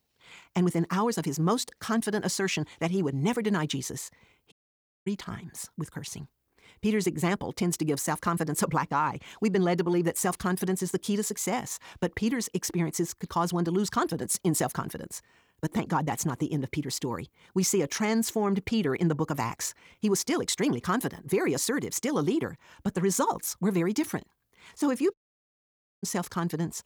And within hours of his most confident assertion that he would never deny Jesus, he three times with cursing. Peter's example tends to give self confidence a black eye. We have been led to believe that self confidence is the key to success, but Peter's experiences could cause one to lose confidence in self confidence. But thank God that is not the end of Peter's story. We see a transformed Peter in the book of Acts. He was still extremely confident, very assertive, still a leader, but the results were very different. So, if you've self confidence,